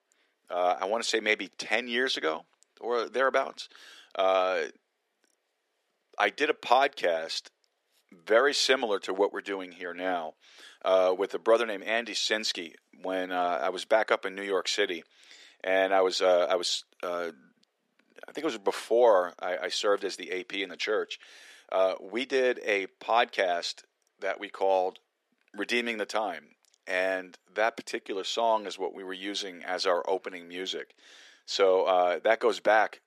I want to say maybe ten years ago. Or thereabouts, uh, I did a podcast very similar to what we're doing here now, uh, with a brother named Andy Sinsky. When uh, I was back up in New York City, and I was, uh, I was, uh, I think it was before I, I served as the AP in the church. Uh, we did a podcast that we called "Redeeming the Time," and that particular song is what we were using as our opening music. So uh, that goes back